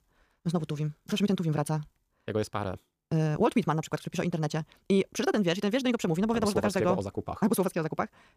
znowu tu wiem. Zawsze mi ten Tuwim wraca. Jego jest parę. Walt Whitman na przykład, który pisze o internecie. I przeczyta ten wiersz i ten wiersz do niego przemówi, no bo Albo wiadomo, że do każdego... Albo o zakupach. Albo Słowackiego o zakupach.